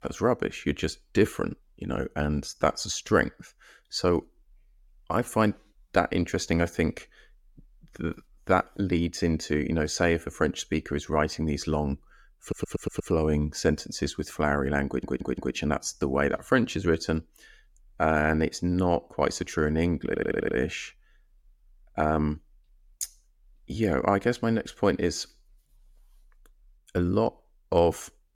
That's rubbish. You're just different, you know, and that's a strength. So I find that interesting. I think that leads into you know, say if a French speaker is writing these long, flowing sentences with flowery language, and that's the way that French is written. And it's not quite so true in English. Um, yeah, you know, I guess my next point is a lot of